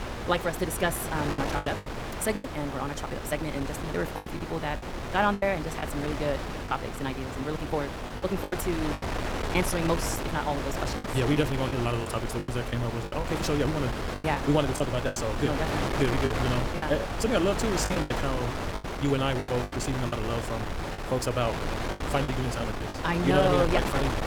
like for us to discuss um, in our chop it up segment and or on our chop it up segment and just you know there were f- quite a few people that got on there and just had some really good topics and ideas and we're looking forward looking forward to answering most, if not all, of those questions. Yeah, we definitely gonna hit a lot of those topics. The ones that came up was like, oh, okay, for sure, yeah, we wanna Yeah. We wanted to talk about that. So good. No, definitely. Good, we good, you know? Yeah. Uh, something I love too is seeing like how you and I were both receiving a lot of love from folks about Finally, doing something like this, I know. You know what I mean? Like yeah. finally